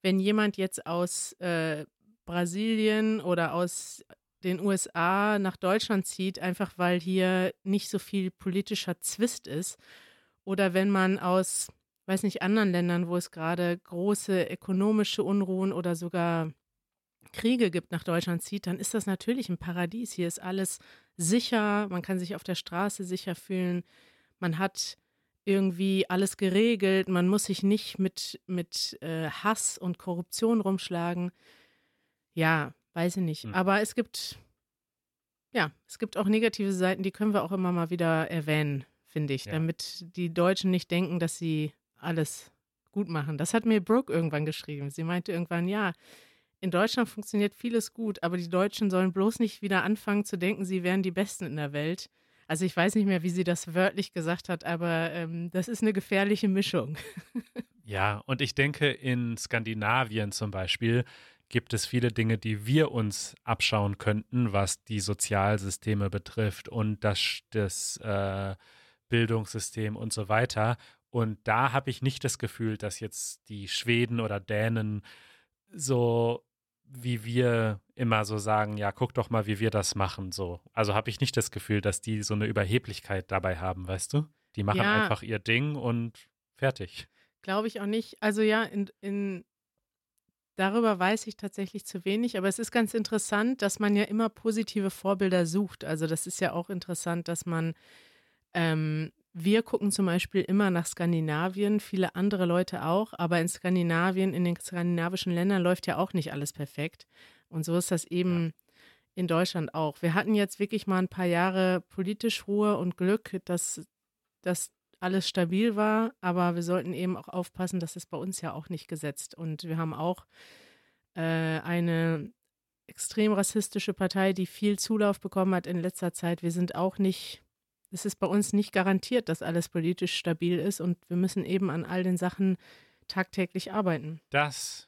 wenn jemand jetzt aus äh, Brasilien oder aus den USA nach Deutschland zieht, einfach weil hier nicht so viel politischer Zwist ist. Oder wenn man aus, weiß nicht, anderen Ländern, wo es gerade große ökonomische Unruhen oder sogar... Kriege gibt, nach Deutschland zieht, dann ist das natürlich ein Paradies. Hier ist alles sicher. Man kann sich auf der Straße sicher fühlen. Man hat irgendwie alles geregelt. Man muss sich nicht mit, mit äh, Hass und Korruption rumschlagen. Ja, weiß ich nicht. Hm. Aber es gibt ja, es gibt auch negative Seiten, die können wir auch immer mal wieder erwähnen, finde ich, ja. damit die Deutschen nicht denken, dass sie alles gut machen. Das hat mir Brooke irgendwann geschrieben. Sie meinte irgendwann, ja, in Deutschland funktioniert vieles gut, aber die Deutschen sollen bloß nicht wieder anfangen zu denken, sie wären die Besten in der Welt. Also ich weiß nicht mehr, wie sie das wörtlich gesagt hat, aber ähm, das ist eine gefährliche Mischung. ja, und ich denke, in Skandinavien zum Beispiel gibt es viele Dinge, die wir uns abschauen könnten, was die Sozialsysteme betrifft und das, das äh, Bildungssystem und so weiter. Und da habe ich nicht das Gefühl, dass jetzt die Schweden oder Dänen so wie wir immer so sagen ja guck doch mal wie wir das machen so also habe ich nicht das Gefühl, dass die so eine Überheblichkeit dabei haben weißt du die machen ja, einfach ihr Ding und fertig glaube ich auch nicht also ja in, in darüber weiß ich tatsächlich zu wenig aber es ist ganz interessant dass man ja immer positive Vorbilder sucht also das ist ja auch interessant dass man, ähm, wir gucken zum Beispiel immer nach Skandinavien viele andere Leute auch, aber in Skandinavien in den skandinavischen Ländern läuft ja auch nicht alles perfekt und so ist das eben ja. in Deutschland auch. Wir hatten jetzt wirklich mal ein paar Jahre politisch Ruhe und Glück, dass das alles stabil war, aber wir sollten eben auch aufpassen, dass es das bei uns ja auch nicht gesetzt und wir haben auch äh, eine extrem rassistische Partei, die viel Zulauf bekommen hat in letzter Zeit wir sind auch nicht, es ist bei uns nicht garantiert, dass alles politisch stabil ist und wir müssen eben an all den Sachen tagtäglich arbeiten. Das